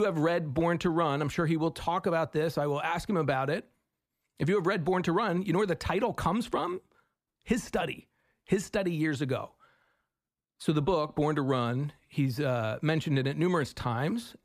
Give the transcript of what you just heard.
have read Born to Run, I'm sure he will talk about this. I will ask him about it. If you have read Born to Run, you know where the title comes from? His study, his study years ago. So, the book Born to Run, he's uh, mentioned in it numerous times,